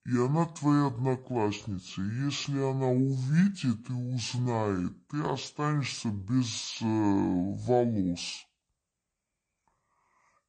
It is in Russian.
и она твоя одноклассница. И если она увидит и узнает, ты останешься без э, волос.